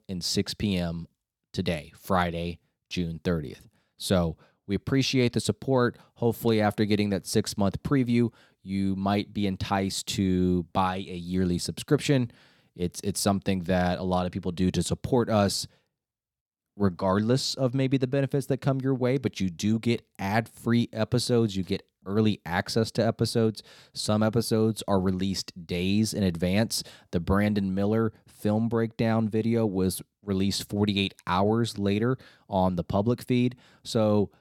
and 6 p.m. today, Friday, June 30th. So we appreciate the support. Hopefully, after getting that six month preview, you might be enticed to buy a yearly subscription. It's, it's something that a lot of people do to support us. Regardless of maybe the benefits that come your way, but you do get ad free episodes. You get early access to episodes. Some episodes are released days in advance. The Brandon Miller film breakdown video was released 48 hours later on the public feed. So